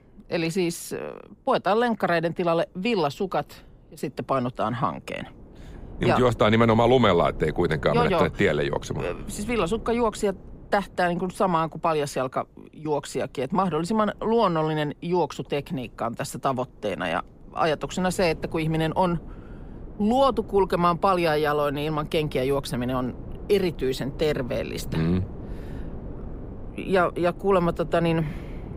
Eli siis äh, puetaan lenkkareiden tilalle villasukat ja sitten painotaan hankeen. Niin, ja. Mutta jostain nimenomaan lumella, että ei kuitenkaan menettänyt tielle juoksemaan. Siis juoksia tähtää niin kuin samaan kuin juoksiakin Mahdollisimman luonnollinen juoksutekniikka on tässä tavoitteena. Ja ajatuksena se, että kun ihminen on luotu kulkemaan jaloin, niin ilman kenkiä juokseminen on erityisen terveellistä. Mm-hmm. Ja, ja kuulemma, tota, niin,